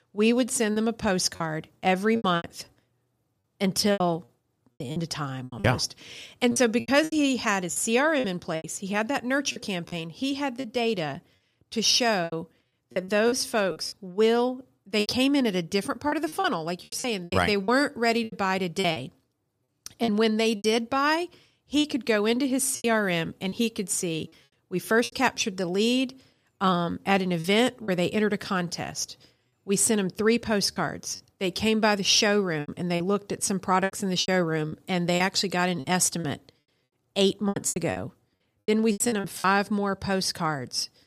we would send them a postcard every month until the end of time almost. Yeah. And so, because he had his CRM in place, he had that nurture campaign, he had the data to show that those folks will, they came in at a different part of the funnel. Like you're saying, they, right. they weren't ready to buy today. And when they did buy, he could go into his CRM and he could see. We first captured the lead um, at an event where they entered a contest. We sent them three postcards. They came by the showroom and they looked at some products in the showroom and they actually got an estimate eight months ago. Then we sent them five more postcards.